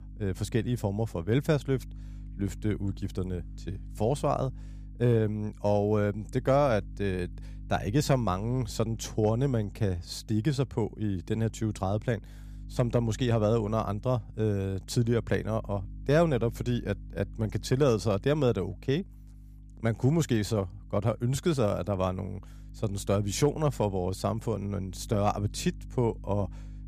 øh, forskellige former for velfærdsløft, løfte udgifterne til forsvaret. Øhm, og øh, det gør, at øh, der er ikke er så mange sådan tårne, man kan stikke sig på i den her 2030-plan, som der måske har været under andre øh, tidligere planer. Og det er jo netop fordi, at, at man kan tillade sig, og dermed er det okay. Man kunne måske så godt have ønsket sig, at der var nogle sådan større visioner for vores samfund, og en større appetit på at øh,